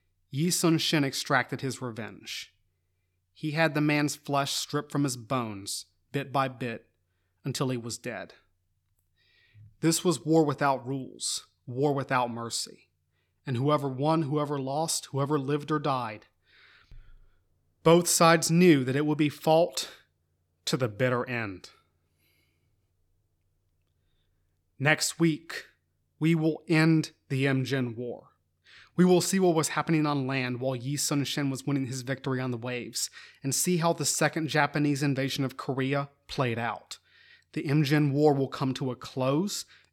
Yi Sun Shin extracted his revenge. He had the man's flesh stripped from his bones, bit by bit, until he was dead. This was war without rules, war without mercy and whoever won, whoever lost, whoever lived or died. Both sides knew that it would be fault to the bitter end. Next week, we will end the imjin War. We will see what was happening on land while Yi sun was winning his victory on the waves, and see how the second Japanese invasion of Korea played out. The imjin War will come to a close,